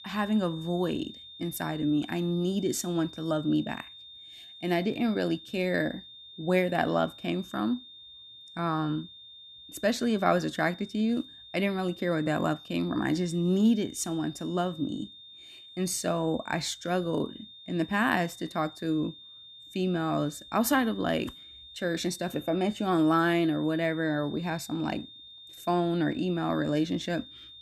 having a void inside of me. I needed someone to love me back, and I didn't really care where that love came from. Um, Especially if I was attracted to you, I didn't really care where that love came from. I just needed someone to love me. And so I struggled in the past to talk to females outside of like church and stuff. If I met you online or whatever, or we have some like phone or email relationship,